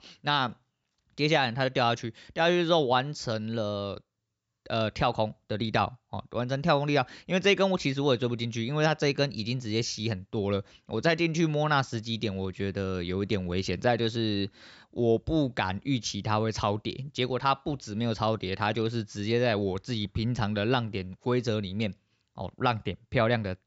？那。接下来它就掉下去，掉下去之后完成了呃跳空的力道哦，完成跳空力道。因为这一根我其实我也追不进去，因为它这一根已经直接吸很多了，我再进去摸那十几点，我觉得有一点危险。再就是我不敢预期它会超跌，结果它不止没有超跌，它就是直接在我自己平常的浪点规则里面。哦，浪点漂亮的